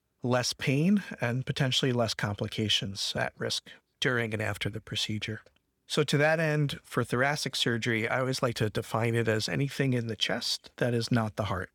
less pain, and potentially less complications at risk during and after the procedure. So to that end, for thoracic surgery, I always like to define it as anything in the chest that is not the heart.